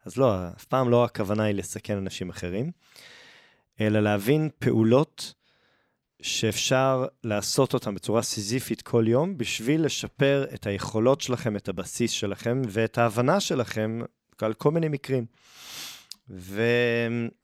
אז לא, אף פעם לא הכוונה היא לסכן אנשים אחרים, אלא להבין פעולות שאפשר לעשות אותן בצורה סיזיפית כל יום, בשביל לשפר את היכולות שלכם, את הבסיס שלכם ואת ההבנה שלכם על כל מיני מקרים.